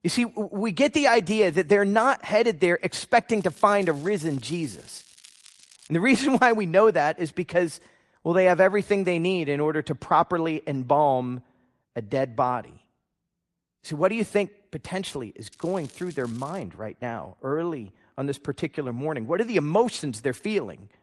You see, we get the idea that they're not headed there expecting to find a risen Jesus. And the reason why we know that is because, well, they have everything they need in order to properly embalm a dead body. So, what do you think potentially is going through their mind right now, early on this particular morning? What are the emotions they're feeling?